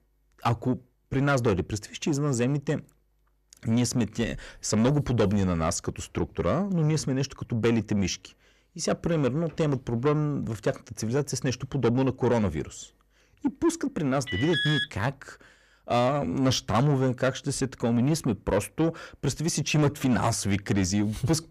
ако при нас дойде. Представи, че извънземните са много подобни на нас като структура, но ние сме нещо като белите мишки. И сега, примерно, те имат проблем в тяхната цивилизация с нещо подобно на коронавирус. И пускат при нас да видят ние как а, uh, на штамове, как ще се така. ние сме просто, представи си, че имат финансови кризи, пуск,